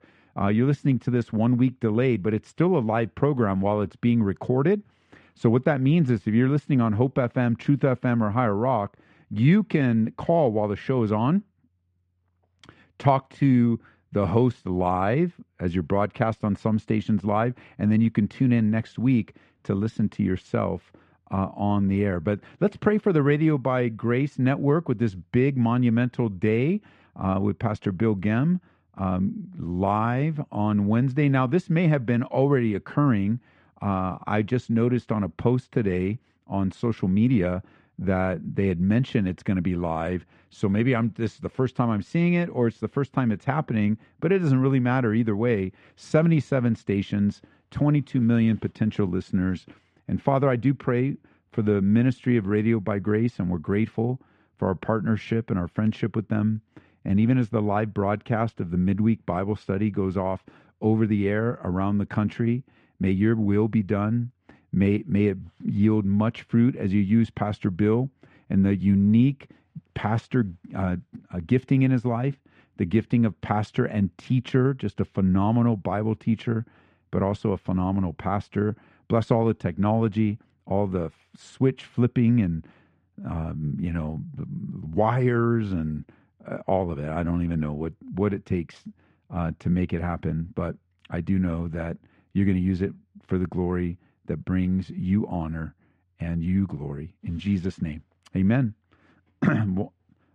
uh, you're listening to this one week delayed, but it's still a live program while it's being recorded. So, what that means is if you're listening on Hope FM, Truth FM, or Higher Rock, you can call while the show is on, talk to the host live as you're broadcast on some stations live, and then you can tune in next week to listen to yourself uh, on the air. But let's pray for the Radio by Grace Network with this big monumental day uh, with Pastor Bill Gem. Um, live on Wednesday. Now, this may have been already occurring. Uh, I just noticed on a post today on social media that they had mentioned it's going to be live. So maybe I'm this is the first time I'm seeing it, or it's the first time it's happening. But it doesn't really matter either way. Seventy seven stations, twenty two million potential listeners, and Father, I do pray for the ministry of radio by grace, and we're grateful for our partnership and our friendship with them. And even as the live broadcast of the midweek Bible study goes off over the air around the country, may your will be done. May may it yield much fruit as you use Pastor Bill and the unique pastor uh, uh, gifting in his life—the gifting of pastor and teacher, just a phenomenal Bible teacher, but also a phenomenal pastor. Bless all the technology, all the switch flipping, and um, you know, wires and. Uh, all of it. I don't even know what, what it takes uh, to make it happen, but I do know that you're going to use it for the glory that brings you honor and you glory. In Jesus' name. Amen.